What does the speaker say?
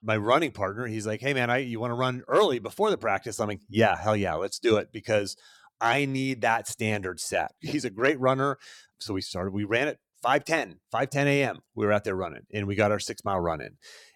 my running partner, he's like, hey, man, I, you want to run early before the practice? I'm like, yeah, hell yeah, let's do it because I need that standard set. He's a great runner. So we started, we ran it. 510, 510 a.m., we were out there running and we got our six mile run in.